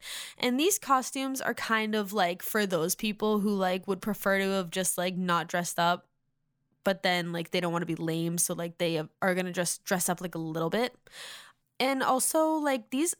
and these costumes are kind of like for those people who like would prefer to have just like not dressed up but then like they don't want to be lame so like they have, are going to just dress up like a little bit. And also like